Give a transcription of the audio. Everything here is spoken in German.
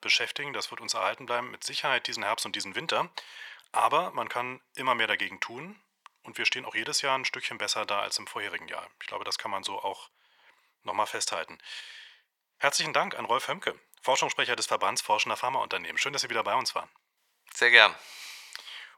beschäftigen, das wird uns erhalten bleiben, mit Sicherheit diesen Herbst und diesen Winter. Aber man kann immer mehr dagegen tun, und wir stehen auch jedes Jahr ein Stückchen besser da als im vorherigen Jahr. Ich glaube, das kann man so auch noch mal festhalten. Herzlichen Dank an Rolf Hömke, Forschungssprecher des Verbands Forschender Pharmaunternehmen. Schön, dass Sie wieder bei uns waren. Sehr gern.